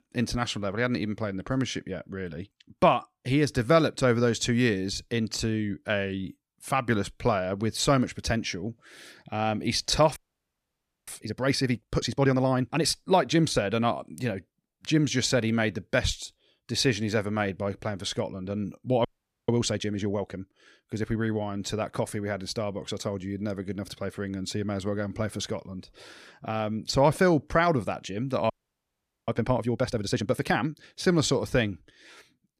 international level. He hadn't even played in the Premiership yet, really. But he has developed over those two years into a fabulous player with so much potential. Um, he's tough. He's abrasive. He puts his body on the line and it's like Jim said, and I, you know, Jim's just said he made the best decision he's ever made by playing for Scotland. And what I will say, Jim is you're welcome. Cause if we rewind to that coffee we had in Starbucks, I told you you'd never good enough to play for England. So you may as well go and play for Scotland. Um, so I feel proud of that, Jim, that I've been part of your best ever decision, but for Cam, similar sort of thing.